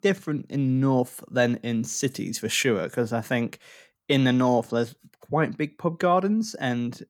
different in north than in cities for sure. Because I think in the north there's quite big pub gardens and